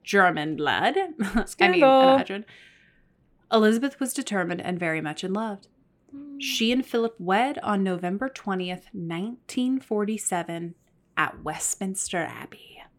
German blood. I mean an Elizabeth was determined and very much in love. She and Philip wed on November twentieth, nineteen forty-seven. At Westminster Abbey.